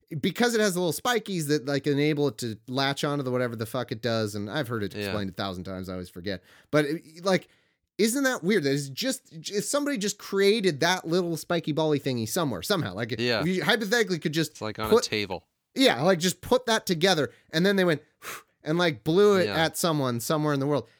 because it has the little spikies that like enable it to latch onto the whatever the fuck it does, and I've heard it yeah. explained a thousand times. I always forget, but it, like. Isn't that weird? That is just, if somebody just created that little spiky, bally thingy somewhere, somehow, like, yeah. hypothetically could just, it's like, on put, a table. Yeah, like, just put that together and then they went and, like, blew it yeah. at someone somewhere in the world.